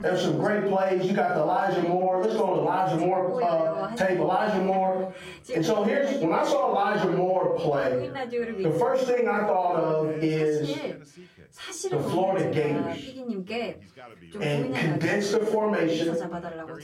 There were some great plays. You got the Elijah Moore. Let's go to Elijah Moore uh, tape. Elijah Moore. And so here's when I saw Elijah Moore play, the first thing I thought of is the Florida Gators and condense the formation,